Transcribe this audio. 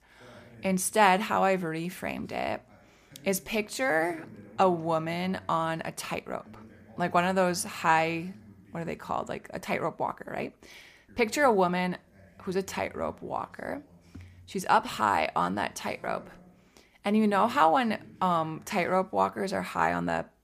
instead, how I've reframed it is picture. A woman on a tightrope, like one of those high—what are they called? Like a tightrope walker, right? Picture a woman who's a tightrope walker. She's up high on that tightrope, and you know how when um, tightrope walkers are high on